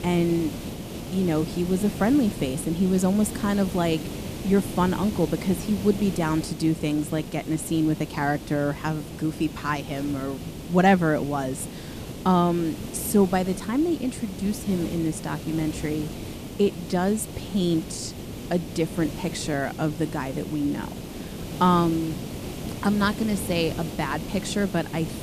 And, you know, he was a friendly face and he was almost kind of like your fun uncle because he would be down to do things like get in a scene with a character, have Goofy Pie him, or whatever it was. Um so by the time they introduce him in this documentary it does paint a different picture of the guy that we know. Um, I'm not going to say a bad picture but I